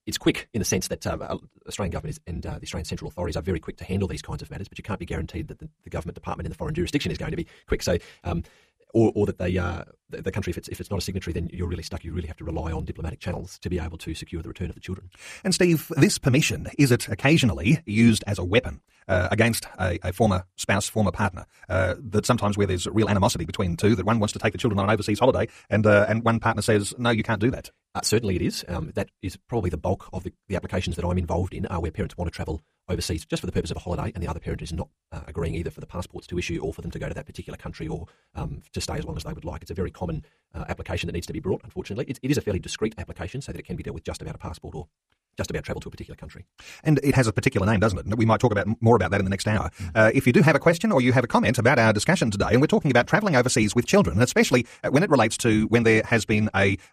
It's quick in the sense that uh, Australian government is and uh, the Australian central authorities are very quick to handle these kinds of matters, but you can't be guaranteed that the the government department in the foreign jurisdiction is going to be quick, so um, or, or that they, uh, the, the country, if it's, if it's not a signatory, then you're really stuck. you really have to rely on diplomatic channels to be able to secure the return of the children. and steve, this permission, is it occasionally used as a weapon uh, against a, a former spouse, former partner? Uh, that sometimes where there's real animosity between two, that one wants to take the children on an overseas holiday, and uh, and one partner says, no, you can't do that. Uh, certainly, it is. Um, that is probably the bulk of the the applications that I'm involved in are where parents want to travel overseas just for the purpose of a holiday, and the other parent is not uh, agreeing either for the passports to issue or for them to go to that particular country or um, to stay as long as they would like. It's a very common. Uh, application that needs to be brought, unfortunately. It's, it is a fairly discreet application so that it can be dealt with just about a passport or just about travel to a particular country. And it has a particular name, doesn't it? And We might talk about more about that in the next hour. Mm. Uh, if you do have a question or you have a comment about our discussion today, and we're talking about travelling overseas with children, especially when it relates to when there has been a,